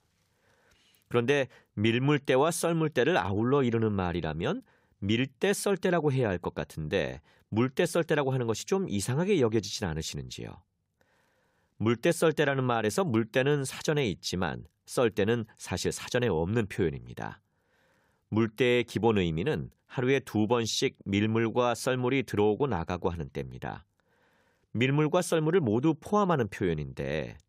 그런데 밀물때와 썰물때를 아울러 이르는 말이라면 밀때 썰때라고 해야 할것 같은데 물때 썰때라고 하는 것이 좀 이상하게 여겨지진 않으시는지요. 물때 썰때라는 말에서 물때는 사전에 있지만 썰때는 사실 사전에 없는 표현입니다. 물때의 기본 의미는 하루에 두 번씩 밀물과 썰물이 들어오고 나가고 하는 때입니다. 밀물과 썰물을 모두 포함하는 표현인데